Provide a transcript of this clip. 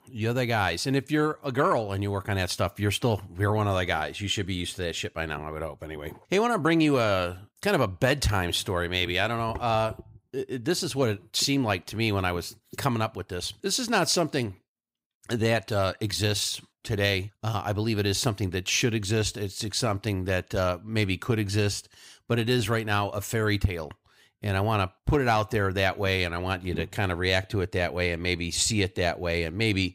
you're the guys and if you're a girl and you work on that stuff you're still you're one of the guys you should be used to that shit by now i would hope anyway hey want to bring you a kind of a bedtime story maybe i don't know uh, it, this is what it seemed like to me when i was coming up with this this is not something that uh, exists today uh, i believe it is something that should exist it's something that uh, maybe could exist but it is right now a fairy tale and I want to put it out there that way, and I want you to kind of react to it that way, and maybe see it that way. And maybe